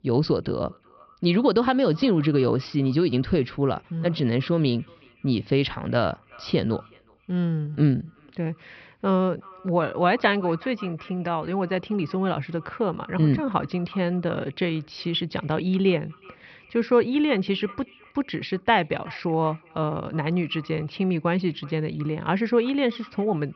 有所得。你如果都还没有进入这个游戏，你就已经退出了，那只能说明你非常的怯懦。嗯嗯,嗯，对，呃，我我来讲一个我最近听到，因为我在听李松蔚老师的课嘛，然后正好今天的这一期是讲到依恋，嗯、就是说依恋其实不。不只是代表说，呃，男女之间亲密关系之间的依恋，而是说依恋是从我们